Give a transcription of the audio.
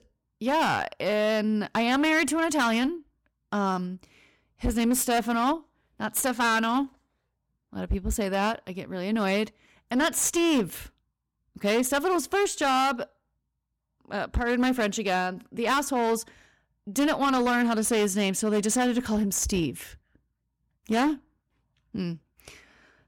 yeah and i am married to an italian um his name is stefano not stefano a lot of people say that i get really annoyed and that's steve okay stefano's first job uh, pardon my french again the assholes didn't want to learn how to say his name so they decided to call him steve yeah hmm.